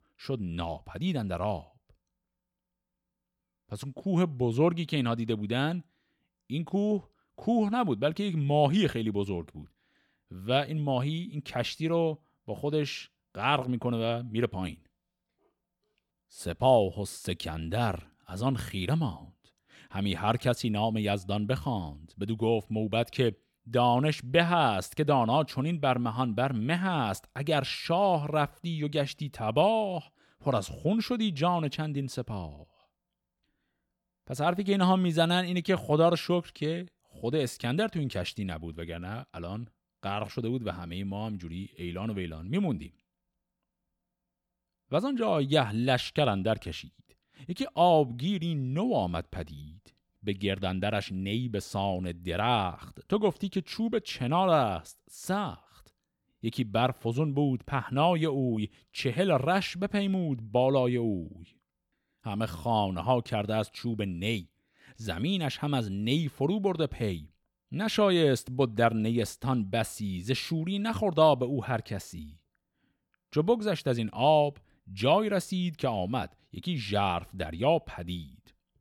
شد ناپدید اندر آب پس اون کوه بزرگی که اینا دیده بودن این کوه کوه نبود بلکه یک ماهی خیلی بزرگ بود و این ماهی این کشتی رو با خودش غرق میکنه و میره پایین سپاه و سکندر از آن خیره ماند همی هر کسی نام یزدان بخواند بدو گفت موبت که دانش به هست که دانا چونین بر مهان بر مه هست اگر شاه رفتی و گشتی تباه پر از خون شدی جان چندین سپاه پس حرفی که اینها میزنن اینه که خدا رو شکر که خود اسکندر تو این کشتی نبود وگرنه الان غرق شده بود و همه ما هم جوری ایلان و ویلان میموندیم و از آنجا یه لشکر در کشید یکی آبگیری نو آمد پدید به گردندرش نی به درخت تو گفتی که چوب چنار است سخت یکی برفزون بود پهنای اوی چهل رش بپیمود بالای اوی همه خانه ها کرده از چوب نی زمینش هم از نی فرو برده پی نشایست بود در نیستان بسی ز شوری نخورده به او هر کسی چو بگذشت از این آب جای رسید که آمد یکی جرف دریا پدید